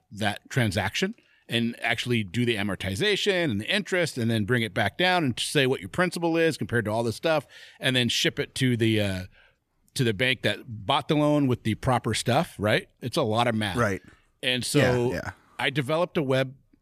that transaction. And actually do the amortization and the interest, and then bring it back down, and say what your principal is compared to all this stuff, and then ship it to the uh, to the bank that bought the loan with the proper stuff. Right? It's a lot of math. Right. And so yeah, yeah. I developed a web